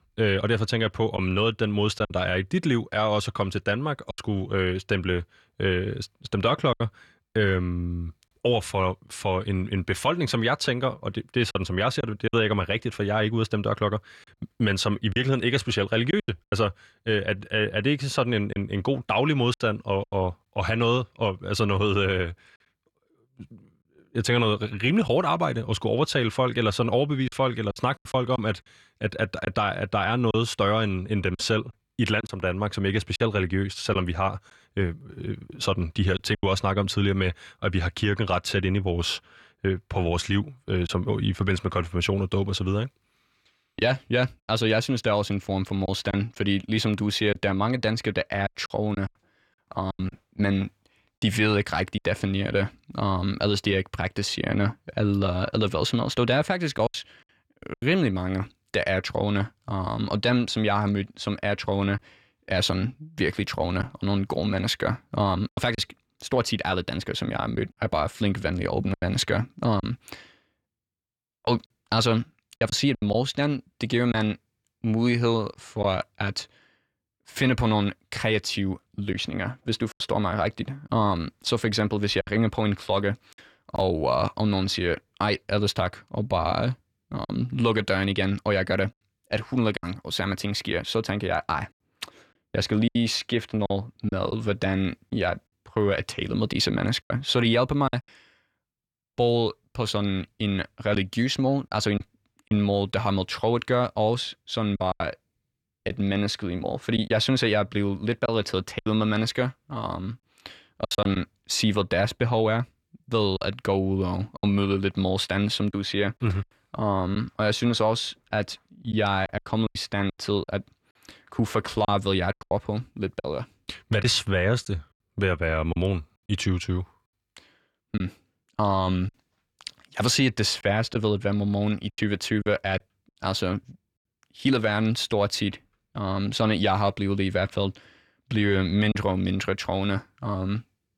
Øh, og derfor tænker jeg på, om noget af den modstand, der er i dit liv, er også at komme til Danmark og skulle øh, stemble, øh, stemme dørklokker. Øh, over for, for en, en befolkning, som jeg tænker, og det, det er sådan, som jeg ser det, det ved jeg ikke om er rigtigt, for jeg er ikke ude af stemme dørklokker, men som i virkeligheden ikke er specielt religiøse. Altså øh, er, er det ikke sådan en, en, en god daglig modstand at, at, at, at have noget, altså og øh, jeg tænker noget rimelig hårdt arbejde, og skulle overtale folk, eller sådan overbevise folk, eller snakke med folk om, at, at, at, der, at der er noget større end, end dem selv? i et land som Danmark, som ikke er specielt religiøst, selvom vi har øh, sådan de her ting, du også snakker om tidligere med, at vi har kirken ret tæt ind i vores, øh, på vores liv, øh, som, i forbindelse med konfirmation og dåb og så videre, ikke? Ja, ja. Altså, jeg synes, der er også en form for modstand, fordi ligesom du siger, der er mange danskere, der er troende, um, men de ved ikke rigtig de definere det, ellers um, de ikke praktiserende, eller, eller hvad der er faktisk også rimelig mange der er troende. Um, og dem, som jeg har mødt, som er troende, er sådan virkelig troende og nogle gode mennesker. Um, og faktisk, stort set alle danskere, som jeg har mødt, er bare flinke, venlige, åbne mennesker. Um, og altså, jeg vil sige, at modstand, det giver man mulighed for at finde på nogle kreative løsninger, hvis du forstår mig rigtigt. Um, så for eksempel, hvis jeg ringer på en klokke, og, uh, og nogen siger, ej, ellers tak, og bare... Um, lukker døren igen, og jeg gør det et hundrede gang og samme ting sker, så tænker jeg, ej, jeg skal lige skifte noget med, hvordan jeg prøver at tale med disse mennesker. Så det hjælper mig både på sådan en religiøs mål, altså en, en mål, der har med tro at gøre, og sådan bare et menneskeligt mål. Fordi jeg synes, at jeg er blevet lidt bedre til at tale med mennesker, um, og sådan sige, hvad deres behov er, ved at gå ud og, og møde lidt målstand, som du siger. Mm-hmm. Um, og jeg synes også, at jeg er kommet i stand til at kunne forklare, hvad jeg tror på lidt bedre. Hvad er det sværeste ved at være Mormon i 2020? Mm. Um, jeg vil sige, at det sværeste ved at være Mormon i 2020 er, at altså, hele verden stort set, um, sådan at jeg har blivet det i hvert fald, bliver mindre og mindre troende, um,